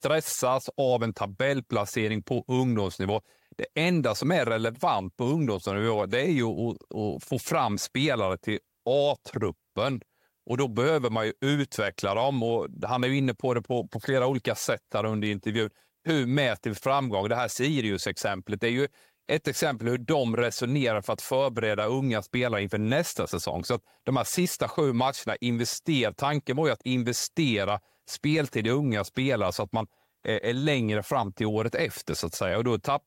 av en tabellplacering på ungdomsnivå. Det enda som är relevant på ungdomsnivå är ju att, att få fram spelare till A-truppen. Och då behöver man ju utveckla dem. och Han är ju inne på det på, på flera olika sätt här under intervjun. Hur mäter vi framgång? Det här Sirius-exemplet är ju ett exempel hur de resonerar för att förbereda unga spelare inför nästa säsong. Så att De här sista sju matcherna, tanken var ju att investera speltid i unga spelare så att man är längre fram till året efter, så att säga. och då